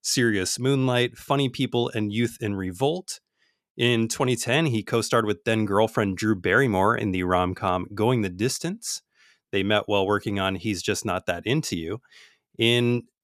Serious Moonlight, Funny People, and Youth in Revolt. In 2010, he co starred with then girlfriend Drew Barrymore in the rom com Going the Distance. They met while working on He's Just Not That Into You. In